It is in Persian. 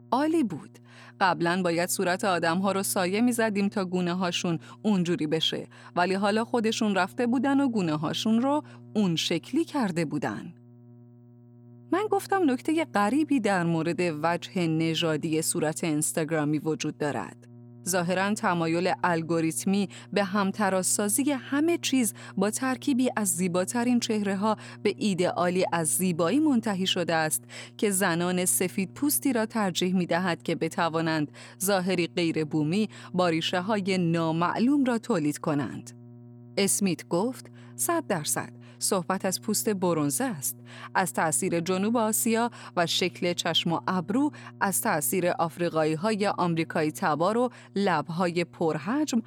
عالی بود. قبلا باید صورت آدم ها رو سایه می زدیم تا گونه هاشون اونجوری بشه ولی حالا خودشون رفته بودن و گونه هاشون رو اون شکلی کرده بودن. من گفتم نکته قریبی در مورد وجه نژادی صورت اینستاگرامی وجود دارد. ظاهرا تمایل الگوریتمی به همتراسازی همه چیز با ترکیبی از زیباترین چهره ها به ایدئالی از زیبایی منتهی شده است که زنان سفید پوستی را ترجیح می دهد که بتوانند ظاهری غیر بومی باریشه های نامعلوم را تولید کنند. اسمیت گفت صد درصد. صحبت از پوست برونزه است از تاثیر جنوب آسیا و شکل چشم و ابرو از تاثیر آفریقایی های آمریکایی تبار و لب های پرحجم